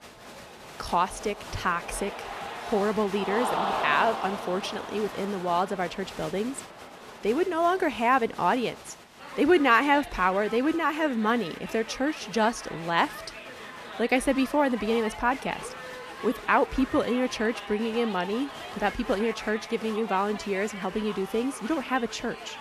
caustic toxic horrible leaders that we have unfortunately within the walls of our church buildings they would no longer have an audience they would not have power they would not have money if their church just left like i said before in the beginning of this podcast without people in your church bringing in money without people in your church giving you volunteers and helping you do things you don't have a church